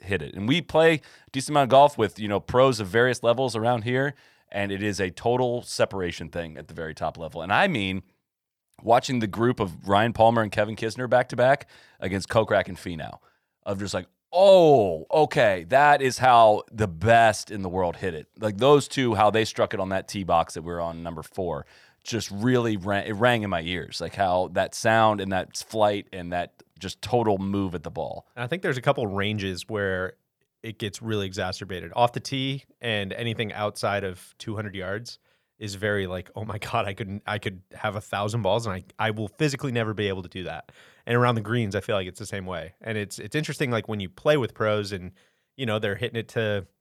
hit it, and we play a decent amount of golf with you know pros of various levels around here, and it is a total separation thing at the very top level. And I mean, watching the group of Ryan Palmer and Kevin Kisner back to back against Kokrak and Finau, of just like, oh, okay, that is how the best in the world hit it. Like those two, how they struck it on that tee box that we were on number four, just really ran, it rang in my ears. Like how that sound and that flight and that just total move at the ball. And I think there's a couple ranges where it gets really exacerbated. Off the tee and anything outside of 200 yards is very like oh my god, I could I could have a thousand balls and I I will physically never be able to do that. And around the greens, I feel like it's the same way. And it's it's interesting like when you play with pros and you know, they're hitting it to